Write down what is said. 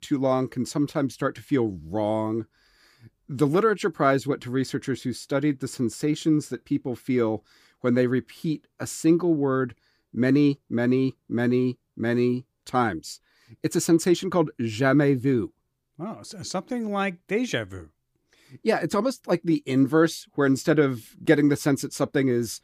too long, can sometimes start to feel wrong? The Literature Prize went to researchers who studied the sensations that people feel when they repeat a single word many many many many times it's a sensation called jamais vu oh something like deja vu yeah it's almost like the inverse where instead of getting the sense that something is